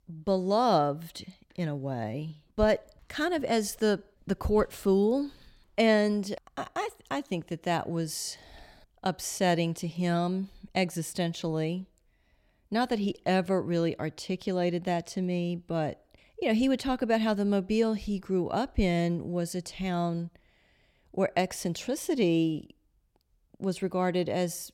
beloved in a way, but kind of as the the court fool, and I I, th- I think that that was upsetting to him existentially. Not that he ever really articulated that to me, but you know he would talk about how the mobile he grew up in was a town where eccentricity was regarded as